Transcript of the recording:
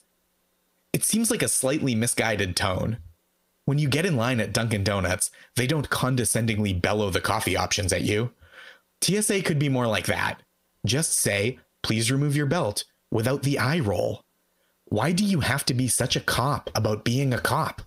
It seems like a slightly misguided tone. When you get in line at Dunkin' Donuts, they don't condescendingly bellow the coffee options at you. TSA could be more like that. Just say, please remove your belt without the eye roll. Why do you have to be such a cop about being a cop?